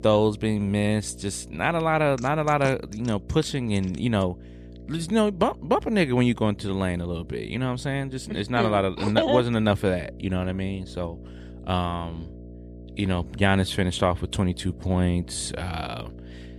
throws being missed. Just not a lot of, not a lot of, you know, pushing and you know, just you know, bump, bump a nigga when you go into the lane a little bit. You know what I'm saying? Just it's not a lot of, wasn't enough of that. You know what I mean? So, um, you know, Giannis finished off with 22 points. Uh,